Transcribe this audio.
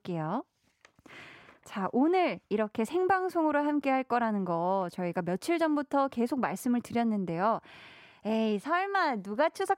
자, 오늘 이렇게 생방송으로 함께 할 거라는 거 저희가 며칠 전부터 계속 말씀을 드렸는데요. 에이, 설마 누가